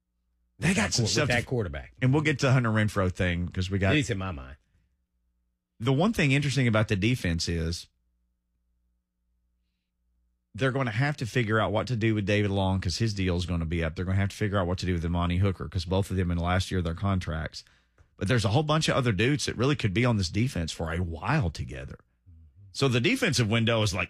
They, they got to stuff that to... quarterback, and we'll get to Hunter Renfro thing because we got. He's in my mind. The one thing interesting about the defense is they're going to have to figure out what to do with David Long because his deal is going to be up. They're going to have to figure out what to do with Imani Hooker because both of them in the last year their contracts. But there's a whole bunch of other dudes that really could be on this defense for a while together. So the defensive window is